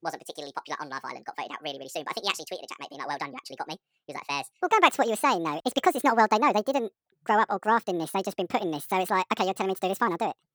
wasn't particularly popular on Love Island, got voted out really, really soon. But I think he actually tweeted a chatmate being like, "Well done, you actually got me." He was like, "Fair's." Well, going back to what you were saying, though, it's because it's not a world they know. They didn't grow up or graft in this. They just been put in this. So it's like, okay, you're telling me to do this. Fine, I'll do it.